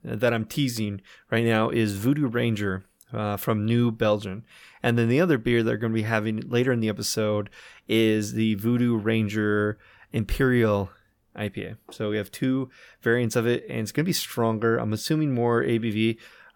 uh, that I'm teasing right now is Voodoo Ranger uh, from New Belgium. And then the other beer they're going to be having later in the episode is the Voodoo Ranger Imperial IPA. So, we have two variants of it, and it's going to be stronger. I'm assuming more ABV.